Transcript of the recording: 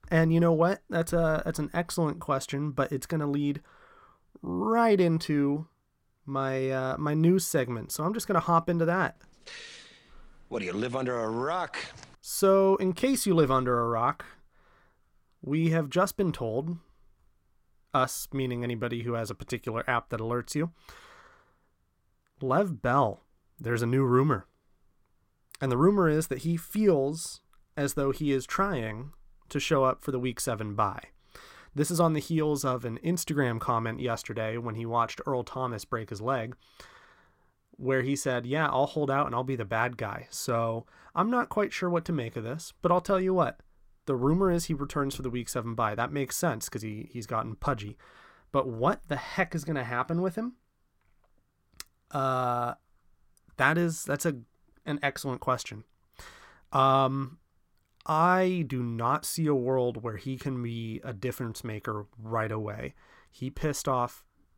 And you know what? that's uh that's an excellent question, but it's gonna lead right into my uh, my news segment. So I'm just gonna hop into that. What do you live under a rock? So in case you live under a rock, we have just been told us, meaning anybody who has a particular app that alerts you. Lev Bell, there's a new rumor. And the rumor is that he feels as though he is trying to show up for the week seven bye. This is on the heels of an Instagram comment yesterday when he watched Earl Thomas break his leg, where he said, Yeah, I'll hold out and I'll be the bad guy. So I'm not quite sure what to make of this, but I'll tell you what the rumor is he returns for the week seven bye. That makes sense because he, he's gotten pudgy. But what the heck is going to happen with him? Uh that is that's a an excellent question. Um I do not see a world where he can be a difference maker right away. He pissed off